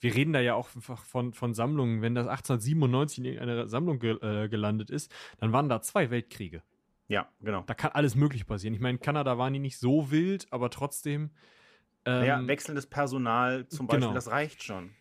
Wir reden da ja auch einfach von, von Sammlungen. Wenn das 1897 in irgendeiner Sammlung ge, äh, gelandet ist, dann waren da zwei Weltkriege. Ja, genau. Da kann alles möglich passieren. Ich meine, in Kanada waren die nicht so wild, aber trotzdem. Ähm, ja, wechselndes Personal zum genau. Beispiel, das reicht schon.